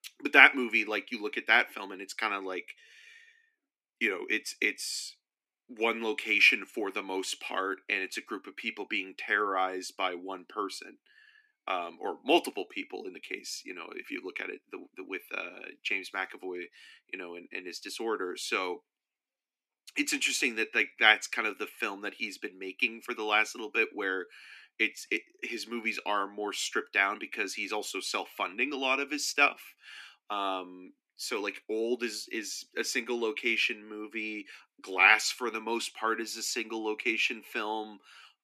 But that movie, like you look at that film, and it's kind of like, you know, it's it's one location for the most part, and it's a group of people being terrorized by one person, Um or multiple people in the case, you know, if you look at it the, the, with uh James McAvoy, you know, and, and his disorder, so. It's interesting that like that's kind of the film that he's been making for the last little bit where it's it, his movies are more stripped down because he's also self-funding a lot of his stuff. Um so like Old is is a single location movie, Glass for the most part is a single location film.